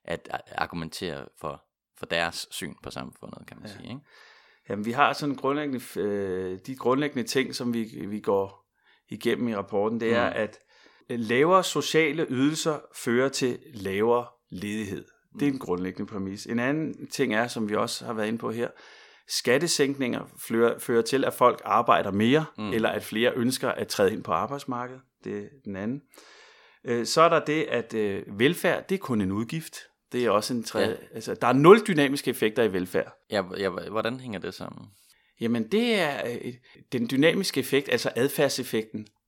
at argumentere for for deres syn på samfundet, kan man ja. sige. Ikke? Jamen vi har sådan grundlæggende, øh, de grundlæggende ting, som vi, vi går igennem i rapporten, det er, mm. at lavere sociale ydelser fører til lavere ledighed. Det er mm. en grundlæggende præmis. En anden ting er, som vi også har været inde på her, Skattesænkninger fører til, at folk arbejder mere, mm. eller at flere ønsker at træde ind på arbejdsmarkedet, det er den anden. Så er der det, at velfærd, det er kun en udgift, det er også en ja. Altså Der er nul dynamiske effekter i velfærd. Ja, ja hvordan hænger det sammen? Jamen, det er den dynamiske effekt, altså adfærdseffekten,